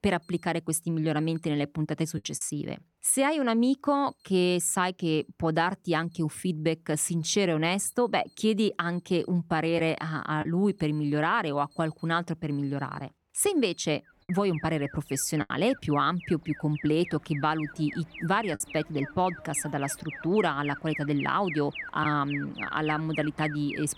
per applicare questi miglioramenti nelle puntate successive. Se hai un amico che sai che può darti anche un feedback sincero e onesto, beh, chiedi anche un parere a lui per migliorare o a qualcun altro per migliorare. Se invece vuoi un parere professionale, più ampio, più completo, che valuti i vari aspetti del podcast dalla struttura alla qualità dell'audio a, alla modalità di